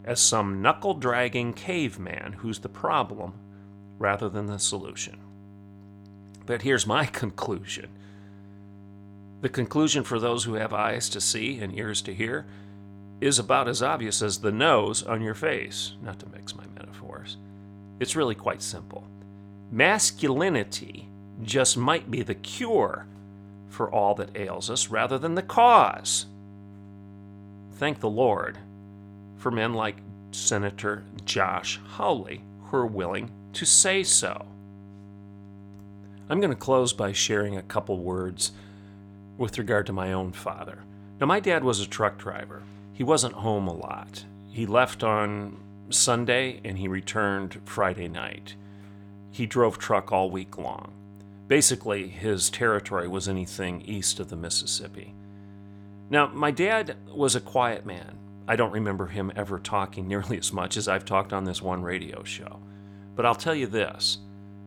as some knuckle dragging caveman who's the problem rather than the solution but here's my conclusion the conclusion for those who have eyes to see and ears to hear is about as obvious as the nose on your face not to mix my metaphors it's really quite simple masculinity just might be the cure for all that ails us rather than the cause thank the lord for men like senator josh hawley who're willing to say so i'm going to close by sharing a couple words with regard to my own father now my dad was a truck driver he wasn't home a lot. He left on Sunday and he returned Friday night. He drove truck all week long. Basically, his territory was anything east of the Mississippi. Now, my dad was a quiet man. I don't remember him ever talking nearly as much as I've talked on this one radio show. But I'll tell you this